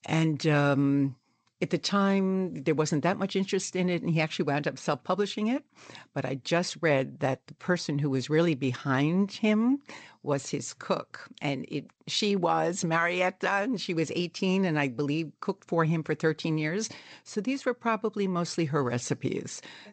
And um, at the time, there wasn't that much interest in it, and he actually wound up self publishing it. But I just read that the person who was really behind him was his cook. And it she was Marietta, and she was 18, and I believe cooked for him for 13 years. So these were probably mostly her recipes That's